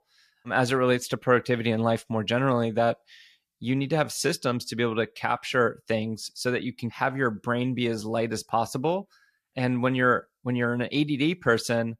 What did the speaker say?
as it relates to productivity in life more generally that you need to have systems to be able to capture things so that you can have your brain be as light as possible and when you're when you're an add person